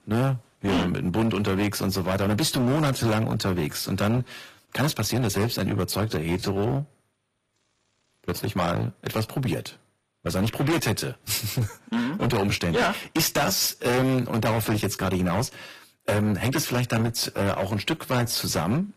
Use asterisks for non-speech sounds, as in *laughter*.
ne? mhm. mit einem Bund unterwegs und so weiter. Und dann bist du monatelang unterwegs. Und dann kann es passieren, dass selbst ein überzeugter Hetero plötzlich mal etwas probiert, was er nicht probiert hätte mhm. *laughs* unter Umständen. Ja. Ist das, und darauf will ich jetzt gerade hinaus, ähm, hängt es vielleicht damit äh, auch ein Stück weit zusammen?